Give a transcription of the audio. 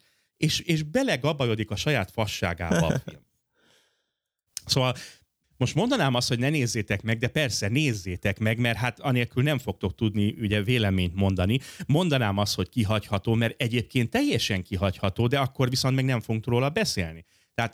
És, és belegabajodik a saját fasságába film. szóval most mondanám azt, hogy ne nézzétek meg, de persze nézzétek meg, mert hát anélkül nem fogtok tudni ugye, véleményt mondani. Mondanám azt, hogy kihagyható, mert egyébként teljesen kihagyható, de akkor viszont meg nem fogunk róla beszélni.